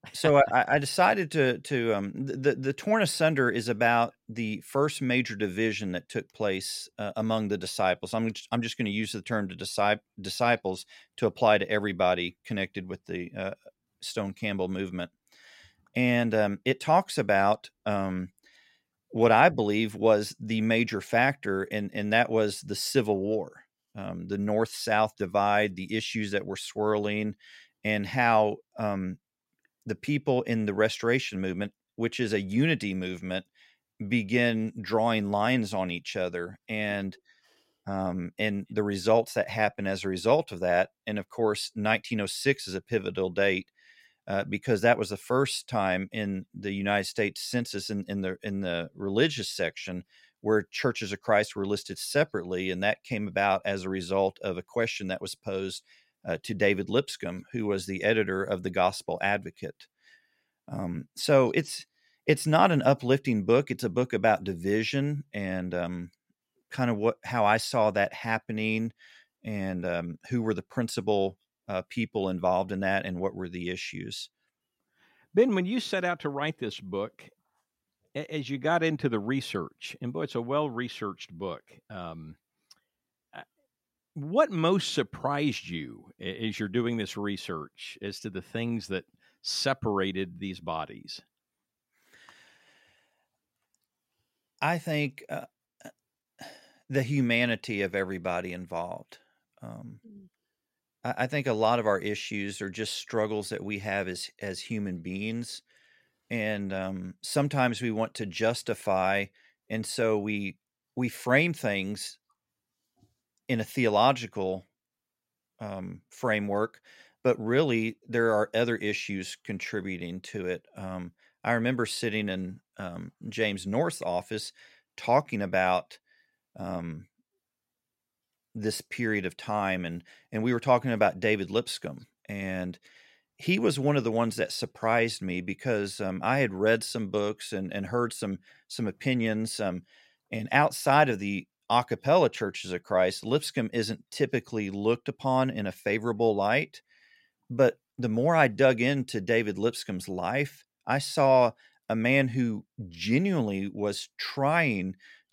so, so I, I decided to to um, th- the, the torn asunder is about the first major division that took place uh, among the disciples. I'm just, I'm just going to use the term to disi- disciples to apply to everybody connected with the uh, Stone Campbell movement. And um, it talks about um, what I believe was the major factor, and that was the Civil War, um, the North South divide, the issues that were swirling, and how um, the people in the Restoration Movement, which is a unity movement, begin drawing lines on each other and, um, and the results that happen as a result of that. And of course, 1906 is a pivotal date. Uh, because that was the first time in the United States census in, in, the, in the religious section where Churches of Christ were listed separately and that came about as a result of a question that was posed uh, to David Lipscomb, who was the editor of the Gospel Advocate. Um, so it's it's not an uplifting book, It's a book about division and um, kind of what how I saw that happening and um, who were the principal, uh, people involved in that, and what were the issues? Ben, when you set out to write this book, a- as you got into the research, and boy, it's a well researched book. Um, what most surprised you as you're doing this research as to the things that separated these bodies? I think uh, the humanity of everybody involved. Um, I think a lot of our issues are just struggles that we have as as human beings, and um, sometimes we want to justify, and so we we frame things in a theological um, framework, but really there are other issues contributing to it. Um, I remember sitting in um, James North's office talking about. Um, this period of time, and and we were talking about David Lipscomb, and he was one of the ones that surprised me because um, I had read some books and and heard some some opinions. Some um, and outside of the acapella churches of Christ, Lipscomb isn't typically looked upon in a favorable light. But the more I dug into David Lipscomb's life, I saw a man who genuinely was trying